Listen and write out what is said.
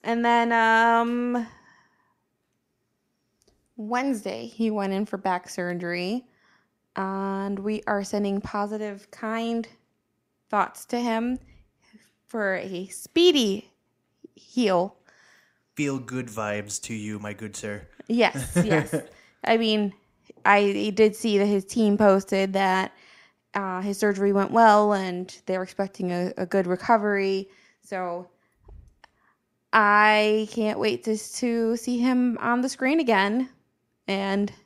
and then um wednesday, he went in for back surgery, and we are sending positive, kind thoughts to him for a speedy heal. feel good vibes to you, my good sir. yes, yes. i mean, i did see that his team posted that uh, his surgery went well and they're expecting a, a good recovery. so i can't wait to, to see him on the screen again. And